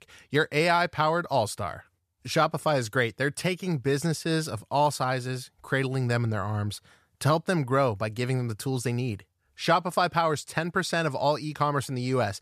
your AI powered all star. Shopify is great. They're taking businesses of all sizes, cradling them in their arms to help them grow by giving them the tools they need. Shopify powers 10% of all e commerce in the US,